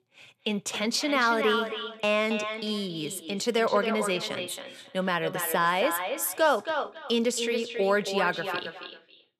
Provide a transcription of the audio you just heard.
intentionality, and ease into their organizations, no matter the size, scope, industry, or geography.